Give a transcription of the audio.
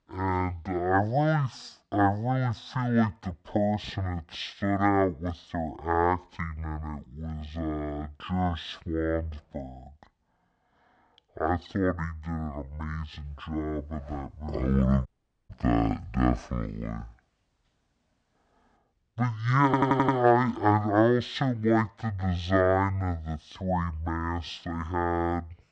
and I really I really feel like the person that stood out with their acting and it was uh, Joe Swansburg. I thought he did an amazing job in that movie. I would agree with that, definitely. But yeah, I I also like the design of the three masks they had.